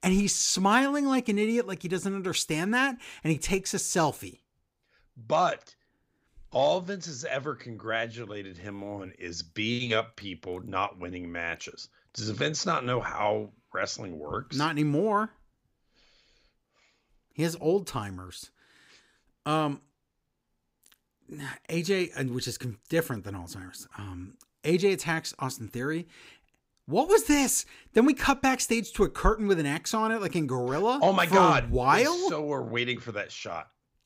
and he's smiling like an idiot, like he doesn't understand that. and he takes a selfie. but all vince has ever congratulated him on is beating up people, not winning matches. does vince not know how wrestling works? not anymore. he has old timers. Um, AJ, and which is different than Alzheimer's. Um, AJ attacks Austin Theory. What was this? Then we cut backstage to a curtain with an X on it, like in Gorilla. Oh my for God! A while we so we're waiting for that shot,